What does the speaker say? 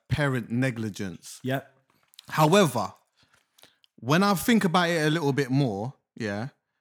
parent negligence. Yeah. However, when I think about it a little bit more,